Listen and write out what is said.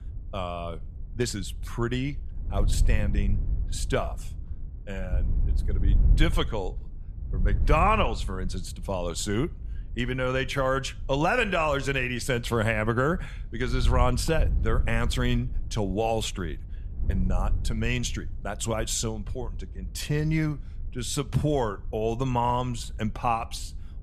uh, this is pretty. Outstanding stuff. And it's going to be difficult for McDonald's, for instance, to follow suit, even though they charge $11.80 for a hamburger. Because as Ron said, they're answering to Wall Street and not to Main Street. That's why it's so important to continue to support all the moms and pops,